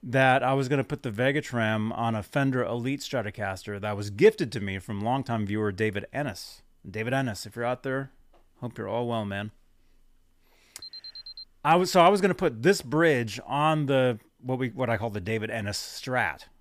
that I was gonna put the Vegatram on a Fender Elite Stratocaster that was gifted to me from longtime viewer David Ennis. David Ennis, if you're out there, hope you're all well, man. I was so I was gonna put this bridge on the what we what I call the David Ennis Strat,